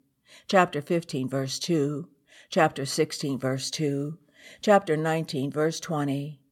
Chapter 15, verse 2, chapter 16, verse 2, chapter 19, verse 20,